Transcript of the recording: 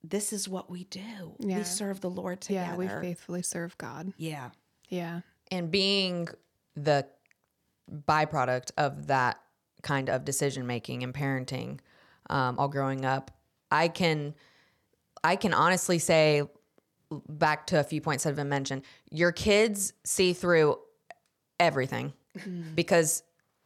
this is what we do. Yeah. We serve the Lord together. Yeah, We faithfully serve God. Yeah. Yeah. And being the byproduct of that kind of decision making and parenting, um, all growing up, I can, I can honestly say, back to a few points that have been mentioned, your kids see through everything. Because